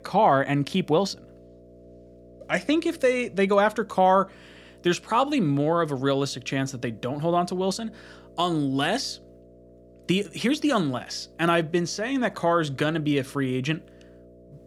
Carr and keep Wilson. I think if they they go after Carr, there's probably more of a realistic chance that they don't hold on to Wilson, unless the here's the unless, and I've been saying that Carr is going to be a free agent.